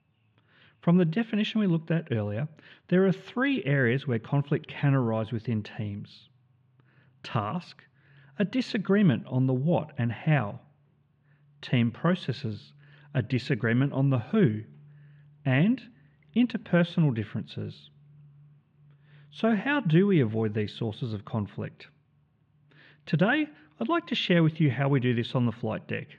From the definition we looked at earlier, there are three areas where conflict can arise within teams task, a disagreement on the what and how, team processes, a disagreement on the who, and interpersonal differences. So, how do we avoid these sources of conflict? Today, I'd like to share with you how we do this on the flight deck.